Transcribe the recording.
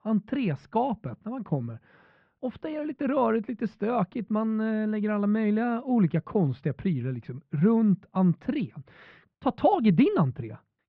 Entréskapet när man kommer. Ofta är det lite rörigt, lite stökigt, man lägger alla möjliga olika konstiga prylar liksom, runt entrén. Ta tag i din entré.